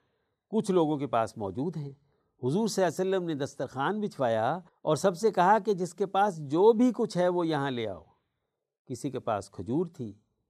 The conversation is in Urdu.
کچھ لوگوں کے پاس موجود ہیں حضور صلی اللہ علیہ وسلم نے دسترخوان بچھوایا اور سب سے کہا کہ جس کے پاس جو بھی کچھ ہے وہ یہاں لے آؤ کسی کے پاس کھجور تھی